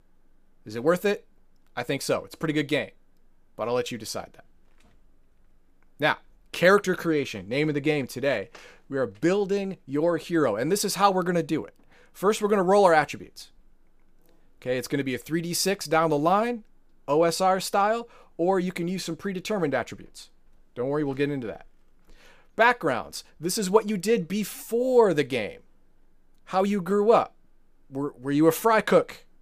Is it worth it? I think so. It's a pretty good game, but I'll let you decide that. Now, character creation, name of the game today. We are building your hero, and this is how we're going to do it. First, we're going to roll our attributes. Okay, it's going to be a three d six down the line, OSR style. Or you can use some predetermined attributes. Don't worry, we'll get into that. Backgrounds. This is what you did before the game. How you grew up. Were, were you a fry cook?